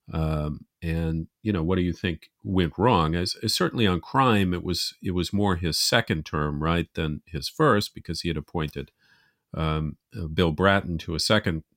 and you know what do you think went wrong? As, as certainly on crime it was it was more his second term right than his first because he had appointed um, Bill Bratton to a second